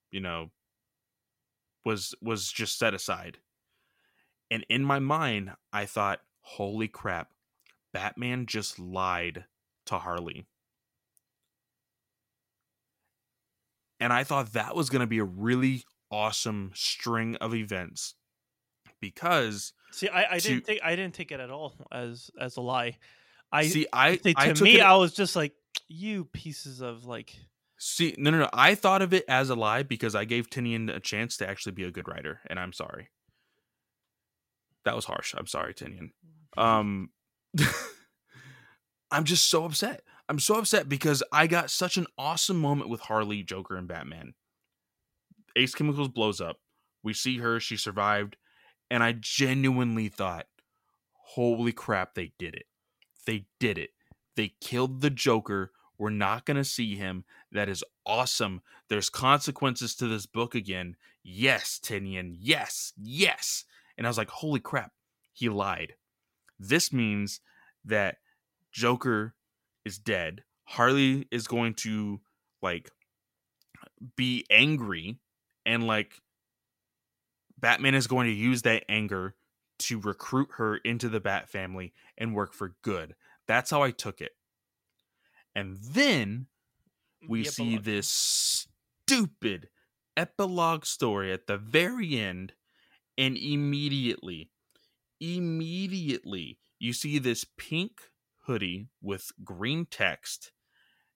you know was was just set aside and in my mind i thought holy crap batman just lied to harley and i thought that was going to be a really awesome string of events because see i, I to, didn't think i didn't take it at all as as a lie i see i they, to I me it, i was just like you pieces of like see no no no i thought of it as a lie because i gave tinian a chance to actually be a good writer and i'm sorry that was harsh i'm sorry tinian mm-hmm. um i'm just so upset i'm so upset because i got such an awesome moment with harley joker and batman ace chemicals blows up we see her she survived and i genuinely thought holy crap they did it they did it they killed the joker we're not going to see him that is awesome there's consequences to this book again yes tinian yes yes and i was like holy crap he lied this means that joker is dead harley is going to like be angry and like Batman is going to use that anger to recruit her into the Bat family and work for good. That's how I took it. And then we the see this stupid epilogue story at the very end. And immediately, immediately, you see this pink hoodie with green text.